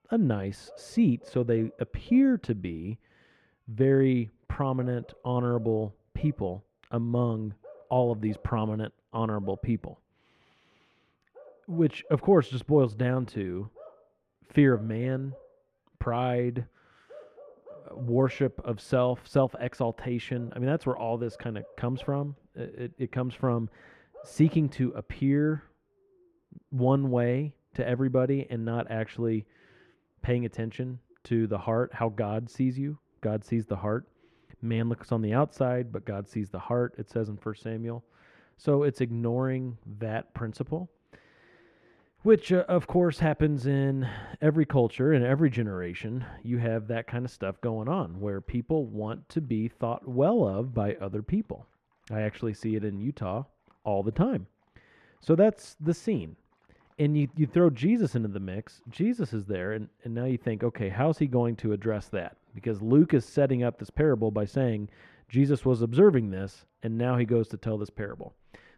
a nice seat so they appear to be very prominent, honorable people among all of these prominent, honorable people. Which, of course, just boils down to fear of man, pride, worship of self, self exaltation. I mean, that's where all this kind of comes from. It, it, it comes from. Seeking to appear one way to everybody and not actually paying attention to the heart, how God sees you. God sees the heart. Man looks on the outside, but God sees the heart, it says in 1 Samuel. So it's ignoring that principle, which uh, of course happens in every culture, in every generation. You have that kind of stuff going on where people want to be thought well of by other people. I actually see it in Utah. All the time. So that's the scene. And you, you throw Jesus into the mix. Jesus is there, and, and now you think, okay, how's he going to address that? Because Luke is setting up this parable by saying Jesus was observing this, and now he goes to tell this parable.